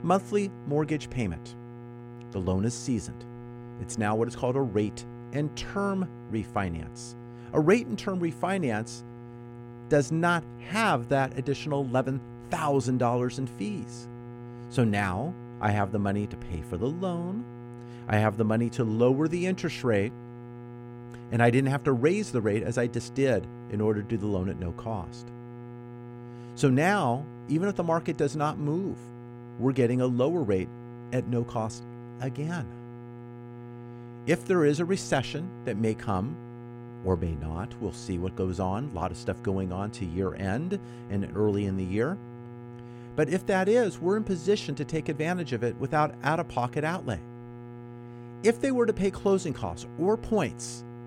monthly mortgage payment, the loan is seasoned. It's now what is called a rate and term refinance. A rate and term refinance. Does not have that additional $11,000 in fees. So now I have the money to pay for the loan. I have the money to lower the interest rate. And I didn't have to raise the rate as I just did in order to do the loan at no cost. So now, even if the market does not move, we're getting a lower rate at no cost again. If there is a recession that may come, or may not. We'll see what goes on. A lot of stuff going on to year end and early in the year. But if that is, we're in position to take advantage of it without out-of-pocket outlay. If they were to pay closing costs or points,